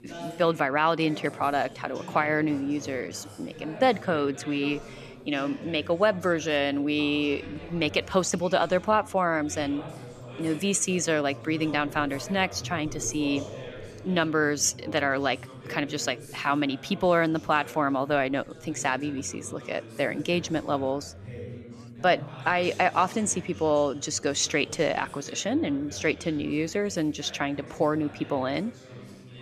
build virality into your product, how to acquire new users, make embed codes. We, you know, make a web version, we make it postable to other platforms. And, you know, VCs are like breathing down Founders Next, trying to see numbers that are like kind of just like how many people are in the platform. Although I do think savvy VCs look at their engagement levels. But I I often see people just go straight to acquisition and straight to new users and just trying to pour new people in.